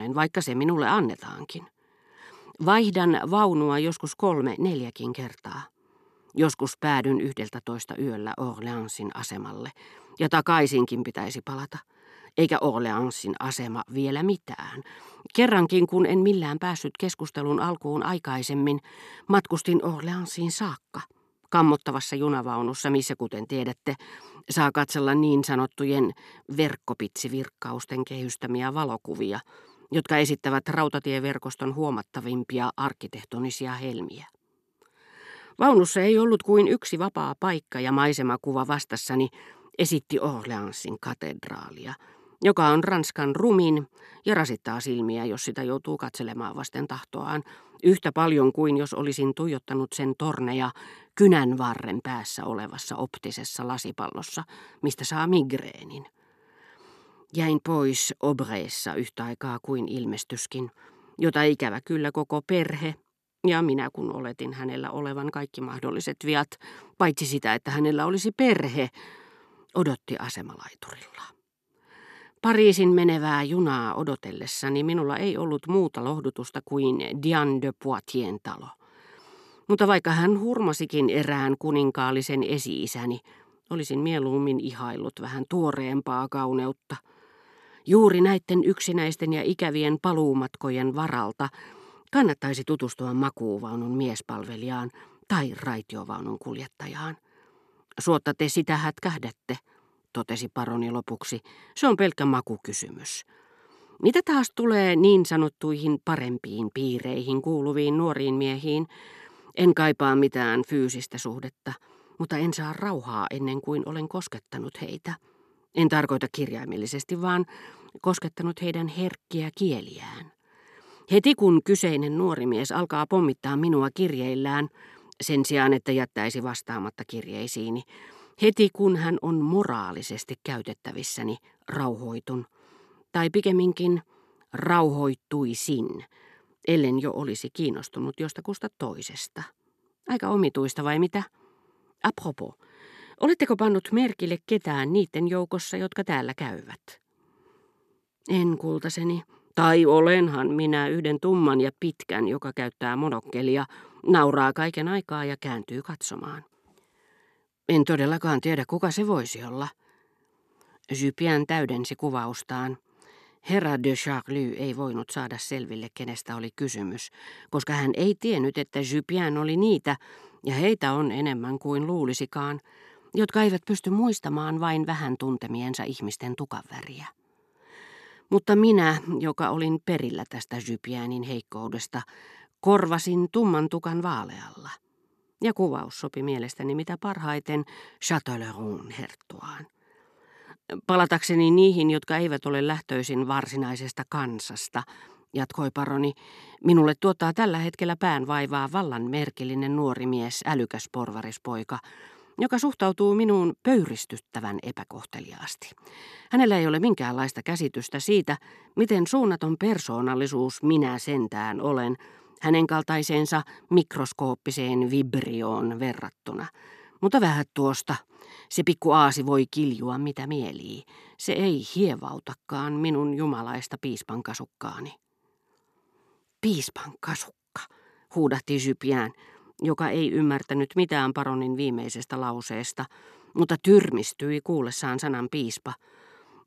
vaikka se minulle annetaankin. Vaihdan vaunua joskus kolme neljäkin kertaa. Joskus päädyn yhdeltä toista yöllä Orleansin asemalle, ja takaisinkin pitäisi palata. Eikä Orleansin asema vielä mitään. Kerrankin, kun en millään päässyt keskustelun alkuun aikaisemmin, matkustin Orleansin saakka. Kammottavassa junavaunussa, missä kuten tiedätte, saa katsella niin sanottujen verkkopitsivirkkausten kehystämiä valokuvia, jotka esittävät rautatieverkoston huomattavimpia arkkitehtonisia helmiä. Vaunussa ei ollut kuin yksi vapaa paikka ja maisemakuva vastassani esitti Orleansin katedraalia, joka on Ranskan rumin ja rasittaa silmiä, jos sitä joutuu katselemaan vasten tahtoaan, yhtä paljon kuin jos olisin tuijottanut sen torneja kynän varren päässä olevassa optisessa lasipallossa, mistä saa migreenin. Jäin pois Obreessa yhtä aikaa kuin ilmestyskin, jota ikävä kyllä koko perhe, ja minä kun oletin hänellä olevan kaikki mahdolliset viat, paitsi sitä, että hänellä olisi perhe, odotti asemalaiturilla. Pariisin menevää junaa odotellessani minulla ei ollut muuta lohdutusta kuin Diane de Poitien talo. Mutta vaikka hän hurmasikin erään kuninkaallisen esiisäni, olisin mieluummin ihaillut vähän tuoreempaa kauneutta. Juuri näiden yksinäisten ja ikävien paluumatkojen varalta, kannattaisi tutustua makuuvaunun miespalvelijaan tai raitiovaunun kuljettajaan. Suotta te sitä hätkähdätte, totesi paroni lopuksi. Se on pelkkä makukysymys. Mitä taas tulee niin sanottuihin parempiin piireihin kuuluviin nuoriin miehiin? En kaipaa mitään fyysistä suhdetta, mutta en saa rauhaa ennen kuin olen koskettanut heitä. En tarkoita kirjaimellisesti, vaan koskettanut heidän herkkiä kieliään. Heti kun kyseinen nuori mies alkaa pommittaa minua kirjeillään, sen sijaan että jättäisi vastaamatta kirjeisiini, heti kun hän on moraalisesti käytettävissäni rauhoitun, tai pikemminkin rauhoittuisin, ellen jo olisi kiinnostunut jostakusta toisesta. Aika omituista vai mitä? Apropo, oletteko pannut merkille ketään niiden joukossa, jotka täällä käyvät? En kultaseni. Tai olenhan minä yhden tumman ja pitkän, joka käyttää monokkelia, nauraa kaiken aikaa ja kääntyy katsomaan. En todellakaan tiedä, kuka se voisi olla. Jupien täydensi kuvaustaan. Herra de Charlu ei voinut saada selville, kenestä oli kysymys, koska hän ei tiennyt, että Jupien oli niitä, ja heitä on enemmän kuin luulisikaan, jotka eivät pysty muistamaan vain vähän tuntemiensa ihmisten tukaväriä. Mutta minä, joka olin perillä tästä jypiäänin heikkoudesta, korvasin tumman tukan vaalealla. Ja kuvaus sopi mielestäni mitä parhaiten Chateleurun herttuaan. Palatakseni niihin, jotka eivät ole lähtöisin varsinaisesta kansasta, jatkoi paroni. Minulle tuottaa tällä hetkellä päänvaivaa vallan merkillinen nuori mies, älykäs porvarispoika – joka suhtautuu minuun pöyristyttävän epäkohteliaasti. Hänellä ei ole minkäänlaista käsitystä siitä, miten suunnaton persoonallisuus minä sentään olen, hänen kaltaisensa mikroskooppiseen vibrioon verrattuna. Mutta vähän tuosta. Se pikku aasi voi kiljua mitä mielii. Se ei hievautakaan minun jumalaista piispan kasukkaani. Piispan kasukka, huudahti Zypjään joka ei ymmärtänyt mitään paronin viimeisestä lauseesta, mutta tyrmistyi kuullessaan sanan piispa.